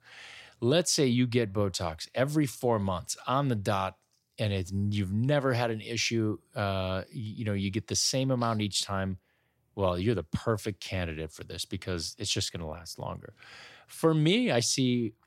let's say you get botox every four months on the dot and it's, you've never had an issue uh, you know you get the same amount each time well you're the perfect candidate for this because it's just going to last longer for me i see